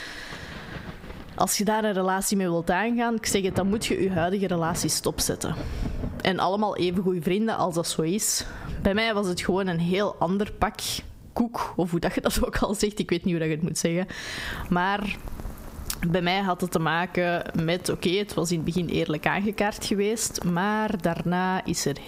Als je daar een relatie mee wilt aangaan, ik zeg het, dan moet je je huidige relatie stopzetten. En allemaal even goede vrienden als dat zo is. Bij mij was het gewoon een heel ander pak koek, of hoe dat je dat ook al zegt. Ik weet niet hoe dat je het moet zeggen. Maar bij mij had het te maken met: oké, okay, het was in het begin eerlijk aangekaart geweest, maar daarna is er